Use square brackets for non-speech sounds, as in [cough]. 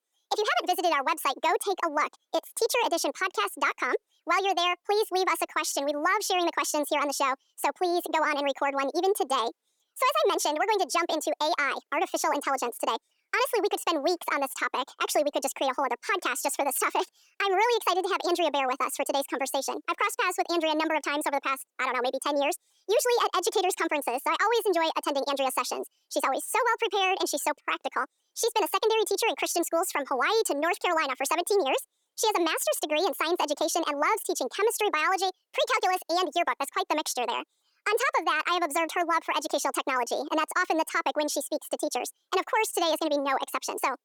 If you haven't visited our website, go take a look. It's teachereditionpodcast.com. While you're there, please leave us a question. We love sharing the questions here on the show. So please go on and record one even today. So, as I mentioned, we're going to jump into AI, artificial intelligence, today. Honestly, we could spend weeks on this topic. Actually, we could just create a whole other podcast just for this topic. [laughs] i'm really excited to have andrea bear with us for today's conversation i've crossed paths with andrea a number of times over the past i don't know maybe 10 years usually at educators conferences so i always enjoy attending andrea's sessions she's always so well prepared and she's so practical she's been a secondary teacher in christian schools from hawaii to north carolina for 17 years she has a master's degree in science education and loves teaching chemistry biology Pre calculus and yearbook. That's quite the mixture there. On top of that, I have observed her love for educational technology, and that's often the topic when she speaks to teachers. And of course, today is going to be no exception. So,